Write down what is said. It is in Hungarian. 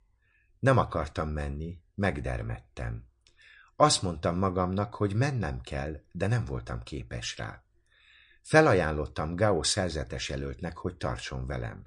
Nem akartam menni, megdermettem. Azt mondtam magamnak, hogy mennem kell, de nem voltam képes rá. Felajánlottam Gao szerzetes jelöltnek, hogy tartson velem.